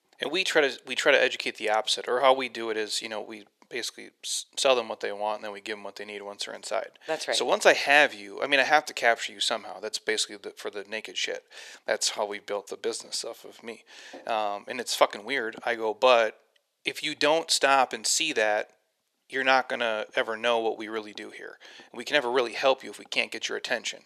and we try to we try to educate the opposite or how we do it is you know we. Basically, sell them what they want and then we give them what they need once they're inside. That's right. So, once I have you, I mean, I have to capture you somehow. That's basically the, for the naked shit. That's how we built the business off of me. Um, and it's fucking weird. I go, but if you don't stop and see that, you're not gonna ever know what we really do here. We can never really help you if we can't get your attention.